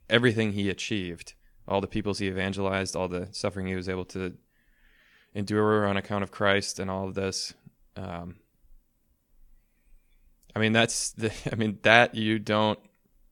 everything he achieved, all the peoples he evangelized, all the suffering he was able to endure on account of Christ and all of this. Um I mean that's the I mean that you don't